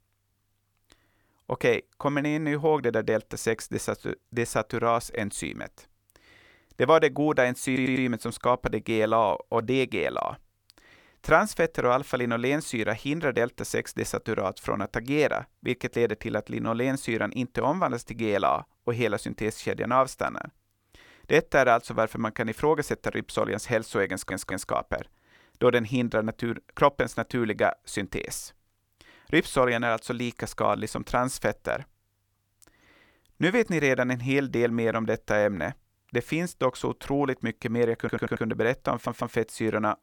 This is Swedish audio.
Okej, kommer ni ihåg det där Delta 6 enzymet. Det var det goda enzymet som skapade GLA och DGLA. Transfetter och alfa-linolensyra hindrar Delta 6 desaturat från att agera, vilket leder till att linolensyran inte omvandlas till GLA och hela synteskedjan avstannar. Detta är alltså varför man kan ifrågasätta rypsoljans hälsoegenskaper då den hindrar natur- kroppens naturliga syntes. Rypsoljan är alltså lika skadlig som transfetter. Nu vet ni redan en hel del mer om detta ämne. Det finns dock så otroligt mycket mer jag kunde berätta om fettsyrorna